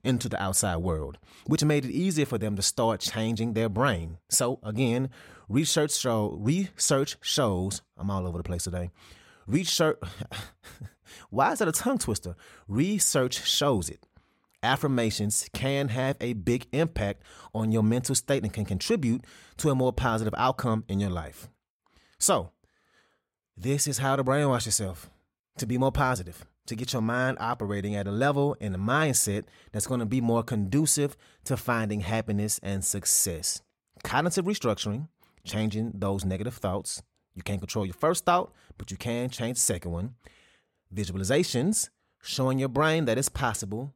into the outside world, which made it easier for them to start changing their brain. So again, research show research shows, I'm all over the place today. Research Why is it a tongue twister? Research shows it. Affirmations can have a big impact on your mental state and can contribute to a more positive outcome in your life. So this is how to brainwash yourself to be more positive, to get your mind operating at a level and a mindset that's going to be more conducive to finding happiness and success. Cognitive restructuring, changing those negative thoughts. You can't control your first thought, but you can change the second one. Visualizations, showing your brain that it's possible,